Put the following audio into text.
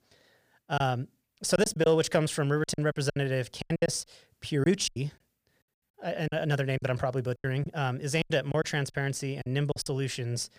so this bill, which comes from Riverton Representative Candace Pierucci, uh, another name that I'm probably butchering, um, is aimed at more transparency and nimble solutions